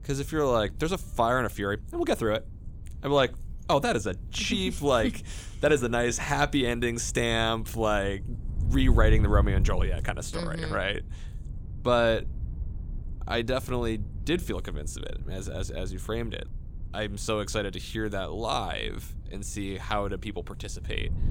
if you're like there's a fire and a fury and we'll get through it I'm like oh that is a cheap like that is a nice happy ending stamp like rewriting the Romeo and Juliet kind of story mm-hmm. right but i definitely did feel convinced of it as, as, as you framed it i'm so excited to hear that live and see how do people participate